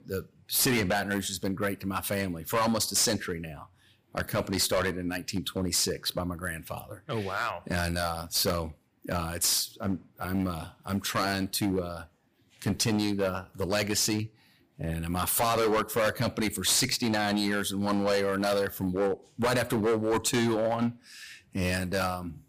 the city of baton rouge has been great to my family for almost a century now our company started in 1926 by my grandfather oh wow and uh, so uh, it's i'm i'm, uh, I'm trying to uh, continue the, the legacy and my father worked for our company for 69 years in one way or another from world, right after world war ii on and um,